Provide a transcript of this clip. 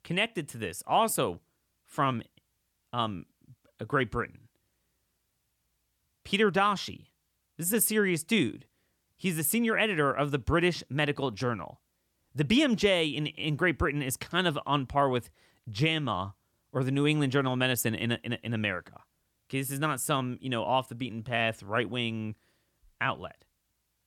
Connected to this, also from um, Great Britain, Peter Dashi. This is a serious dude. He's the senior editor of the British Medical Journal. The BMJ in, in Great Britain is kind of on par with JAMA or the New England Journal of Medicine in, in, in America. This is not some you know off the beaten path, right wing outlet.